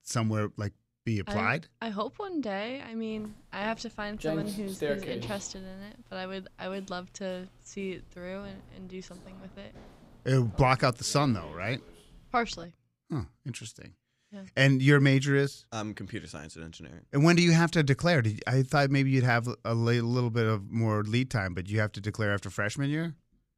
somewhere like? be applied? I, I hope one day. I mean, I have to find someone who's who's interested in it, but I would I would love to see it through and, and do something with it. It would block out the sun though, right? Partially. Oh, huh, interesting. Yeah. And your major is? i computer science and engineering. And when do you have to declare? Did, I thought maybe you'd have a, a little bit of more lead time, but you have to declare after freshman year?